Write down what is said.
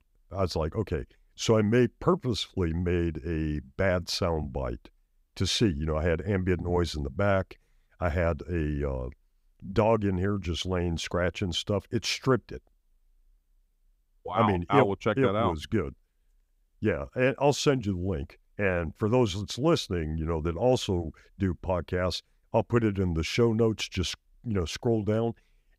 I was like, okay. So I made purposefully made a bad sound bite to see. You know, I had ambient noise in the back. I had a uh, dog in here just laying scratching stuff. It stripped it. Wow. I mean, it, I will check that out. It was good. Yeah. And I'll send you the link. And for those that's listening, you know, that also do podcasts, I'll put it in the show notes. Just, you know, scroll down.